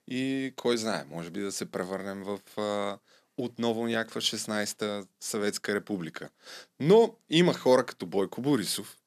и кой знае, може би да се превърнем в... А, отново някаква 16-та съветска република. Но има хора като Бойко Борисов,